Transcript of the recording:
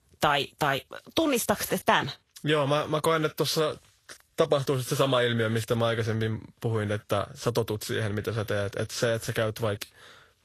tai, tai te tämän? Joo, mä, mä koen, että tuossa tapahtuu se sama ilmiö, mistä mä aikaisemmin puhuin, että sä totut siihen, mitä sä teet. Että se, että sä käyt